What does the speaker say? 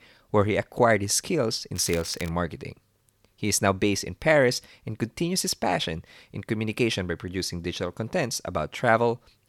where he acquired his skills in sales and marketing he is now based in paris and continues his passion in communication by producing digital contents about travel